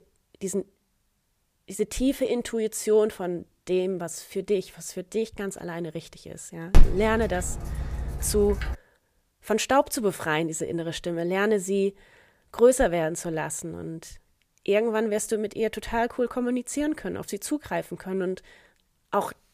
diesen, diese tiefe Intuition von dem, was für dich, was für dich ganz alleine richtig ist. Ja? Lerne das zu, von Staub zu befreien, diese innere Stimme. Lerne sie größer werden zu lassen. Und irgendwann wirst du mit ihr total cool kommunizieren können, auf sie zugreifen können und auch